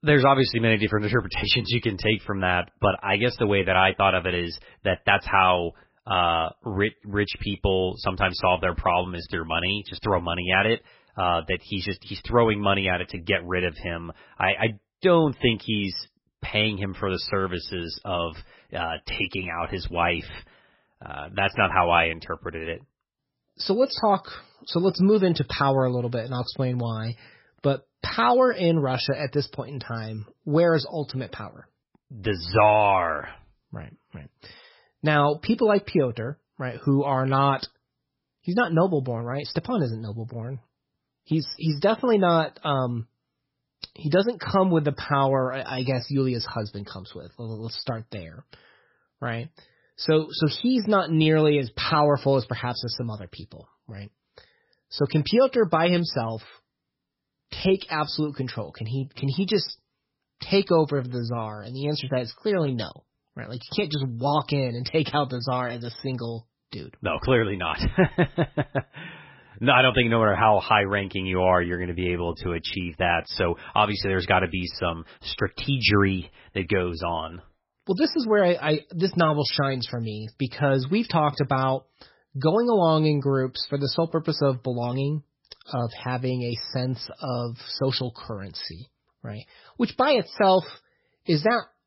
There's obviously many different interpretations you can take from that, but I guess the way that I thought of it is that that's how uh rich rich people sometimes solve their problem is through money. Just throw money at it. Uh, that he's just he's throwing money at it to get rid of him. I I don't think he's paying him for the services of uh, taking out his wife. Uh, that's not how I interpreted it. So let's talk. So let's move into power a little bit, and I'll explain why. But power in Russia at this point in time, where is ultimate power? The czar. Right, right. Now, people like Pyotr, right, who are not, he's not noble born, right? Stepan isn't noble born. He's, he's definitely not, um he doesn't come with the power, I guess, Yulia's husband comes with. Let's start there, right? So, so he's not nearly as powerful as perhaps as some other people, right? So can Piotr by himself take absolute control? Can he, can he just take over the czar? And the answer to that is clearly no. Right? Like you can't just walk in and take out the czar as a single dude. No, clearly not. no, I don't think no matter how high ranking you are, you're gonna be able to achieve that. So obviously there's gotta be some strategy that goes on. Well, this is where I, I this novel shines for me because we've talked about going along in groups for the sole purpose of belonging, of having a sense of social currency, right? Which by itself is that